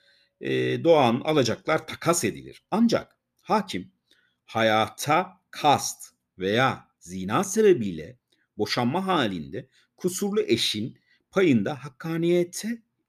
e, doğan alacaklar takas edilir. Ancak hakim hayata kast veya zina sebebiyle boşanma halinde kusurlu eşin payında hakkaniyete